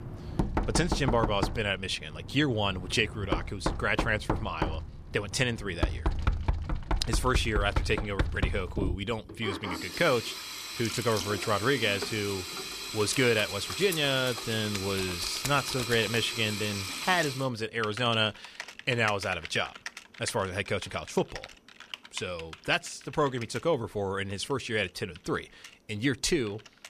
But since Jim barbaugh has been at Michigan, like year one with Jake Rudock, who was a grad transfer from Iowa, they went ten and three that year. His first year after taking over for Brady Hoke, who we don't view as being a good coach, who took over for Rich Rodriguez, who was good at West Virginia, then was not so great at Michigan, then had his moments at Arizona, and now is out of a job as far as a head coach in college football. So that's the program he took over for in his first year at 10 and 3. In year 2,